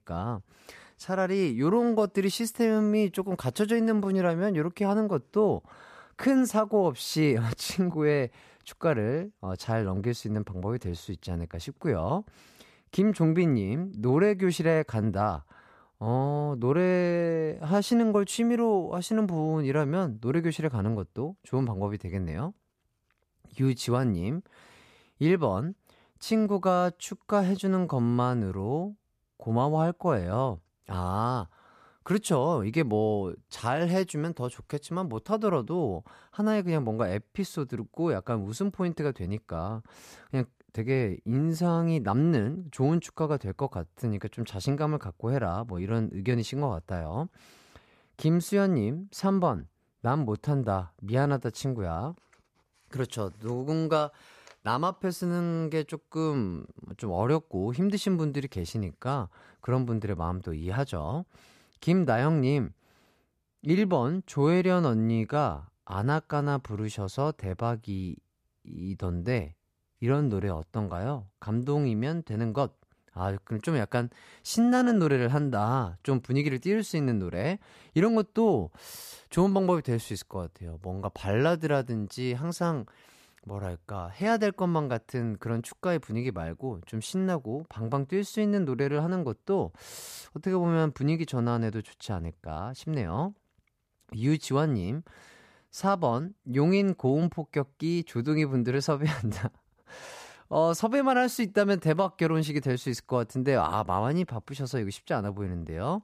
차라리 요런 것들이 시스템이 조금 갖춰져 있는 분이라면 요렇게 하는 것도 큰 사고 없이 친구의 축가를 어~ 잘 넘길 수 있는 방법이 될수 있지 않을까 싶고요 김종비님, 노래교실에 간다. 어 노래하시는 걸 취미로 하시는 분이라면 노래교실에 가는 것도 좋은 방법이 되겠네요. 유지환님, 1번 친구가 축가해주는 것만으로 고마워할 거예요. 아, 그렇죠. 이게 뭐 잘해주면 더 좋겠지만 못하더라도 하나의 그냥 뭔가 에피소드고 약간 웃음 포인트가 되니까 그냥 되게 인상이 남는 좋은 축하가 될것 같으니까 좀 자신감을 갖고 해라. 뭐 이런 의견이신 것 같아요. 김수연님, 3번. 난 못한다. 미안하다, 친구야. 그렇죠. 누군가 남 앞에 쓰는 게 조금 좀 어렵고 힘드신 분들이 계시니까 그런 분들의 마음도 이해하죠. 김나영님, 1번. 조혜련 언니가 아나까나 부르셔서 대박이던데, 이런 노래 어떤가요? 감동이면 되는 것. 아, 그럼 좀 약간 신나는 노래를 한다. 좀 분위기를 띄울 수 있는 노래. 이런 것도 좋은 방법이 될수 있을 것 같아요. 뭔가 발라드라든지 항상 뭐랄까 해야 될 것만 같은 그런 축가의 분위기 말고 좀 신나고 방방 뛸수 있는 노래를 하는 것도 어떻게 보면 분위기 전환에도 좋지 않을까 싶네요. 유지원님 4번 용인 고음 폭격기 조둥이분들을 섭외한다. 어, 섭외만 할수 있다면 대박 결혼식이 될수 있을 것 같은데, 아, 마 많이 바쁘셔서 이거 쉽지 않아 보이는데요.